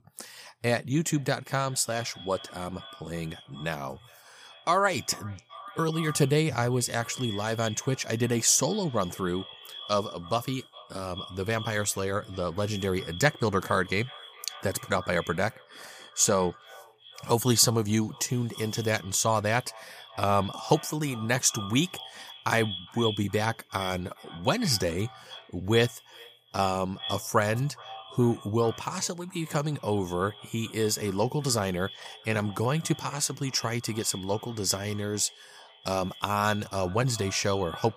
at youtube.com slash what I'm playing now. All right. Earlier today, I was actually live on Twitch. I did a solo run through of Buffy um, the Vampire Slayer, the legendary deck builder card game that's put out by Upper Deck. So hopefully, some of you tuned into that and saw that. Um, hopefully, next week, I will be back on Wednesday with um, a friend. Who will possibly be coming over? He is a local designer, and I'm going to possibly try to get some local designers um, on a Wednesday show or